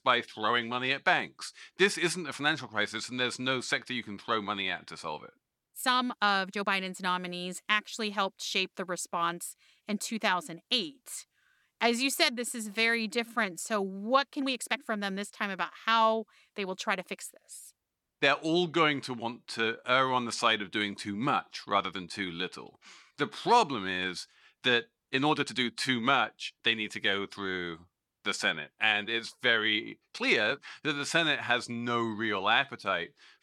by throwing money at banks. This isn't a financial crisis, and there's no sector you can throw money at to solve it. Some of Joe Biden's nominees actually helped shape the response in 2008. As you said, this is very different. So, what can we expect from them this time about how they will try to fix this? They're all going to want to err on the side of doing too much rather than too little. The problem is that. In order to do too much, they need to go through the Senate. And it's very clear that the Senate has no real appetite